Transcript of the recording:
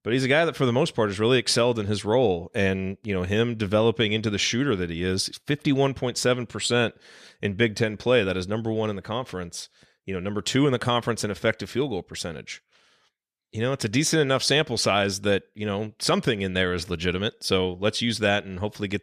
but he's a guy that for the most part has really excelled in his role. And you know, him developing into the shooter that he is, fifty one point seven percent. In Big Ten play, that is number one in the conference. You know, number two in the conference in effective field goal percentage. You know, it's a decent enough sample size that you know something in there is legitimate. So let's use that and hopefully get